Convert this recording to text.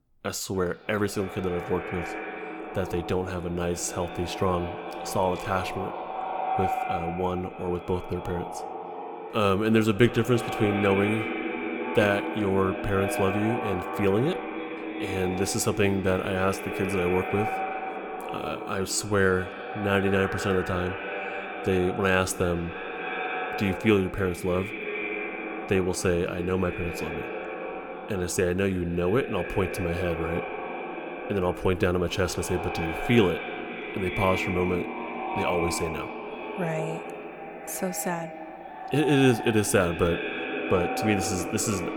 i swear every single kid that i've worked with that they don't have a nice healthy strong solid attachment with uh, one or with both their parents um, and there's a big difference between knowing that your parents love you and feeling it and this is something that i ask the kids that i work with uh, i swear 99% of the time they when i ask them do you feel your parents love they will say i know my parents love me and I say I know you know it and I'll point to my head right and then I'll point down to my chest and I say but do you feel it and they pause for a moment they always say no right so sad it, it is it is sad but but to me this is this is an